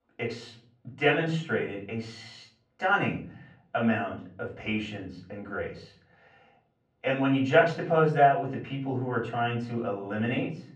experienced. Demonstrated a stunning amount of patience and grace, and when you juxtapose that with the people who are trying to eliminate